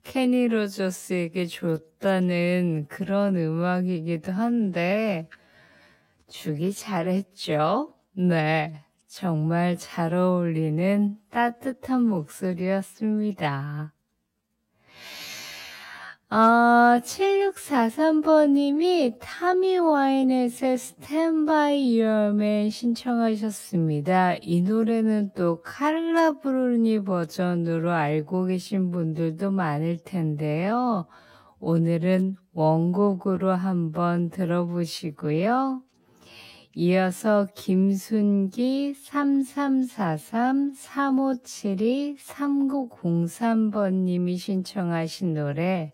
케니 로저스에게 줬다는 그런 음악이기도 한데, 주기 잘했죠. 네. 정말 잘 어울리는 따뜻한 목소리였습니다. 어, 7643번님이 타미 와이넷의 스탠바이 유 b 맨 신청하셨습니다. 이 노래는 또 카르라 브루니 버전으로 알고 계신 분들도 많을 텐데요. 오늘은 원곡으로 한번 들어보시고요. 이어서 김순기 3343 3572 3903번님이 신청하신 노래,